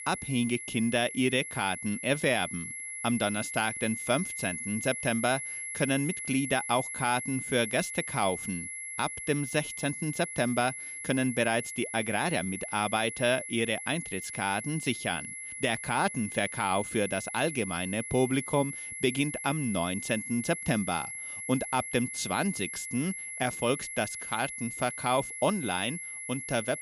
abhängige Kinder ihre Karten erwerben. Am Donnerstag, den 15. September, können Mitglieder auch Karten für Gäste kaufen. Ab dem 16. September können bereits die Agraria-Mitarbeiter ihre Eintrittskarten sichern. Der Kartenverkauf für das allgemeine Publikum beginnt am 19. September und ab dem 20. Erfolgt das Kartenverkauf online unter